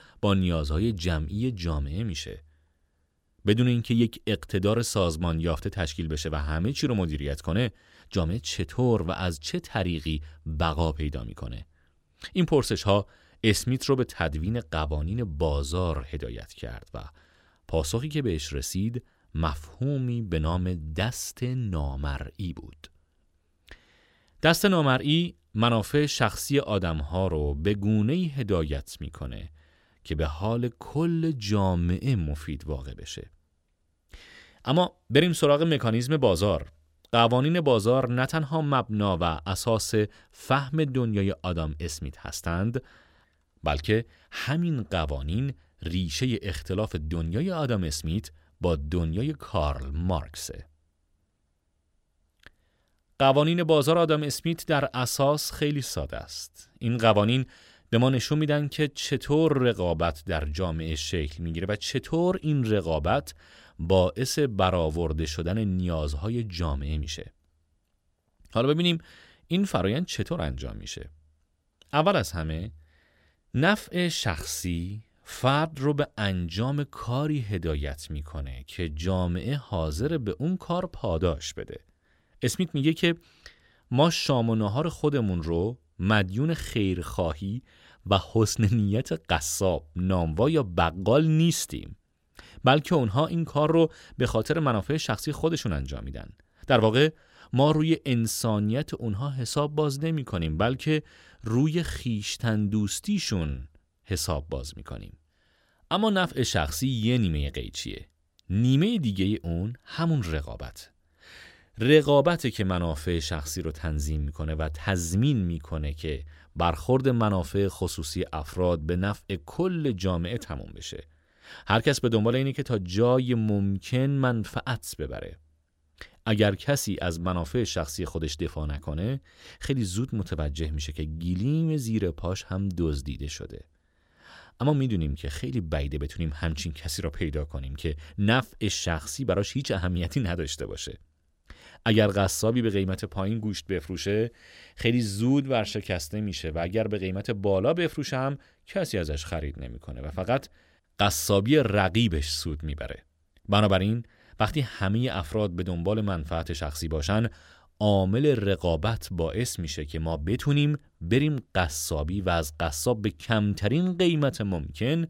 با نیازهای جمعی جامعه میشه بدون اینکه یک اقتدار سازمان یافته تشکیل بشه و همه چی رو مدیریت کنه جامعه چطور و از چه طریقی بقا پیدا میکنه این پرسش ها اسمیت رو به تدوین قوانین بازار هدایت کرد و پاسخی که بهش رسید مفهومی به نام دست نامرعی بود دست نامرئی منافع شخصی آدم ها رو به گونه هدایت می که به حال کل جامعه مفید واقع بشه اما بریم سراغ مکانیزم بازار قوانین بازار نه تنها مبنا و اساس فهم دنیای آدم اسمیت هستند بلکه همین قوانین ریشه اختلاف دنیای آدم اسمیت با دنیای کارل مارکس. قوانین بازار آدم اسمیت در اساس خیلی ساده است. این قوانین به ما نشون میدن که چطور رقابت در جامعه شکل میگیره و چطور این رقابت باعث برآورده شدن نیازهای جامعه میشه. حالا ببینیم این فرایند چطور انجام میشه. اول از همه نفع شخصی فرد رو به انجام کاری هدایت میکنه که جامعه حاضر به اون کار پاداش بده اسمیت میگه که ما شام و نهار خودمون رو مدیون خیرخواهی و حسن نیت قصاب ناموا یا بقال نیستیم بلکه اونها این کار رو به خاطر منافع شخصی خودشون انجام میدن در واقع ما روی انسانیت اونها حساب باز نمی کنیم بلکه روی خیشتن دوستیشون حساب باز میکنیم اما نفع شخصی یه نیمه قیچیه نیمه دیگه اون همون رقابت رقابت که منافع شخصی رو تنظیم میکنه و تضمین میکنه که برخورد منافع خصوصی افراد به نفع کل جامعه تموم بشه هرکس به دنبال اینه که تا جای ممکن منفعت ببره اگر کسی از منافع شخصی خودش دفاع نکنه خیلی زود متوجه میشه که گیلیم زیر پاش هم دزدیده شده اما میدونیم که خیلی بعیده بتونیم همچین کسی را پیدا کنیم که نفع شخصی براش هیچ اهمیتی نداشته باشه اگر قصابی به قیمت پایین گوشت بفروشه خیلی زود ورشکسته میشه و اگر به قیمت بالا بفروشه هم کسی ازش خرید نمیکنه و فقط قصابی رقیبش سود میبره بنابراین وقتی همه افراد به دنبال منفعت شخصی باشن عامل رقابت باعث میشه که ما بتونیم بریم قصابی و از قصاب به کمترین قیمت ممکن